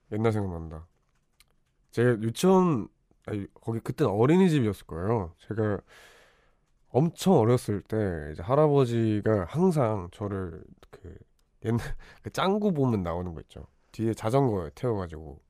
옛날 생각 난다. 제가 유치원 아니, 거기 그때 어린이집이었을 거예요. 제가 엄청 어렸을 때 이제 할아버지가 항상 저를 그 옛날 그 짱구 보면 나오는 거 있죠. 뒤에 자전거 에 태워가지고